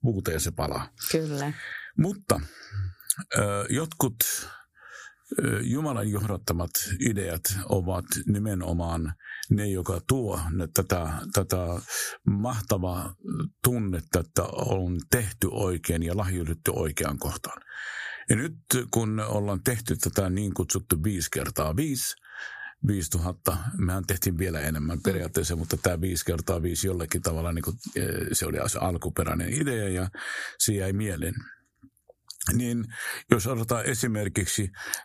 puuteen se palaa. Kyllä. Mutta Jotkut Jumalan johdattamat ideat ovat nimenomaan ne, joka tuo tätä, tätä mahtavaa tunnetta, että on tehty oikein ja lahjoitettu oikeaan kohtaan. Ja nyt kun ollaan tehty tätä niin kutsuttu viisi kertaa viisi, viisi tuhatta, mehän tehtiin vielä enemmän periaatteessa, mutta tämä viisi kertaa viisi jollekin tavalla, niin kuin se oli alkuperäinen idea ja se jäi mieleen. Niin jos odotetaan esimerkiksi